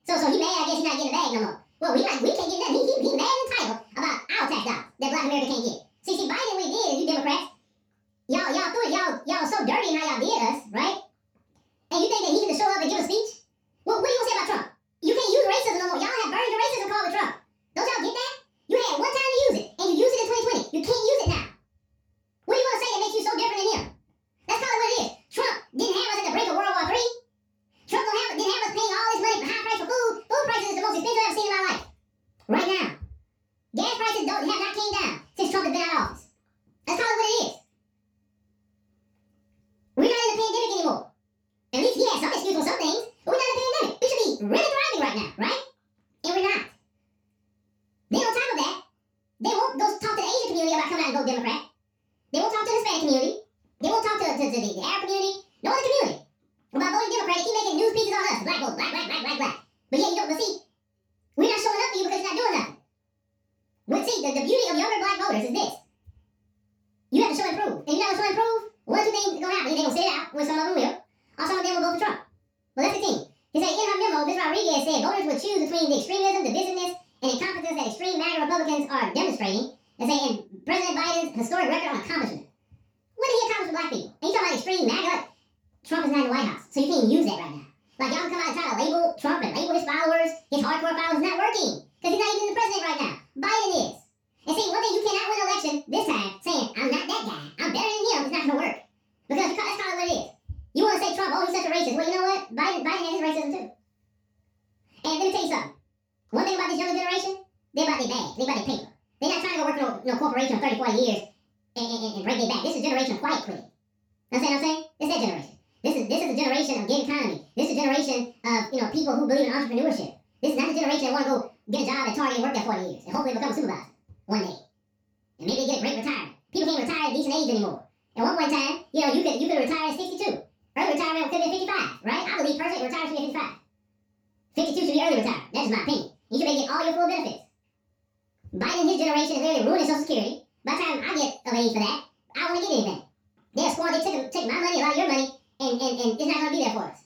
so so he mad. I guess he's not getting the bag no more. Well, we not we can't get nothing. He he he mad and entitled about our tax dollars that Black America can't get. See so see Biden what he did and you Democrats. Y'all, y'all threw it. Y'all, y'all was so dirty in how y'all did us, right? And you think that he can just show up and give a speech? Well, what are you gonna say about Trump? You can't use racism no more. Y'all have burned your racism card with Trump. Don't y'all get that? You had one time to use it, and you used it in twenty twenty. You can't use it now. What are you gonna say that makes you so different than him? Let's call it what it is, Trump. Didn't have us at the brink of World War III. Trump don't have didn't have us paying all this money for high price for food. Food prices is the most expensive I have ever seen in my life. Right now, gas prices don't have not came down since Trump has been out of office. Let's call it what it is. We're not in the pandemic anymore. At least he has some excuse on some things, but we're not in a pandemic. We should be really thriving right now, right? And we're not. Then, on top of that, they won't go talk to the Asian community about coming out and vote Democrat. They won't talk to the Hispanic community. They won't talk to, to, to the, the Arab community, no other community. About voting Democrat, they keep making news pieces on us, to black vote, the black, black, black, black, black. But yeah, you don't. But see, we're not showing up for you because you're not doing nothing. We're, see, the, the beauty of younger black voters is this you have to show and prove. And if you're not going to show and prove, one or two things are going to happen. Either they're going to sit it out, which some of them will, or some of them will vote for Trump. But let's continue. He say in her memo Ms. Rodriguez said voters will choose between the extremism, divisiveness and incompetence that extreme MAGA Republicans are demonstrating and say in President Biden's historic record on accomplishment. What did he accomplish for black people? And you talking about extreme MAGA like Trump is not in the White House, so you can't even use that right now. Like y'all can come out and try to label Trump and label his followers his hardcore followers is not working. Because he's not even in the president right now. Biden is. And see, one thing you cannot win election this time saying, I'm not that guy. I'm better than him. It's not gonna work. Because you call let's call it what it is. You wanna say Trump, oh, he's such a racist. Well, you know what? Biden, Biden has his racism too. And let me tell you something. One thing about this younger generation. They're about their bag, they're about their paper. they're not trying to go work for no, no corporation for 30, 40 years and, and, and break their back. this is a generation of quiet quitting you know what I'm saying I'm saying it's that generation this is this is the generation of gig economy this is the generation of you know people who believe in entrepreneurship. This is not the generation that want to go get a job at Target and work there 40 years and hopefully become a supervisor one day and maybe they get a great retirement people can't retire at a decent age anymore at one point in time you know you could you could have retired at 62 early retirement could have been 55 right i believe personally retirement should be at 55 52 should be early retirement that's just my opinion and you should be able to get all your full benefits biden his generation is literally ruining social security by the time i get of age for that I won't get anything. They have squandered. They took them, take my money, a lot of your money, and and and it's not going to be there for us.